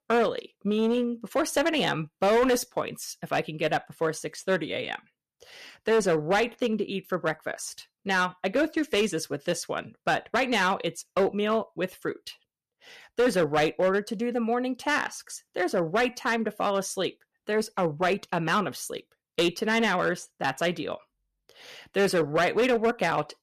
early meaning before 7am bonus points if i can get up before 6:30am there's a right thing to eat for breakfast now i go through phases with this one but right now it's oatmeal with fruit there's a right order to do the morning tasks there's a right time to fall asleep there's a right amount of sleep 8 to 9 hours that's ideal there's a right way to work out